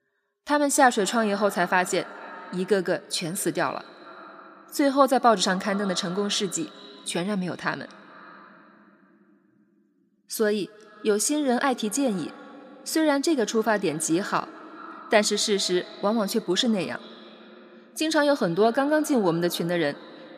他们下水创业后才发现，一个个全死掉了。最后在报纸上刊登的成功事迹，全然没有他们。所以有心人爱提建议，虽然这个出发点极好，但是事实往往却不是那样。经常有很多刚刚进我们的群的人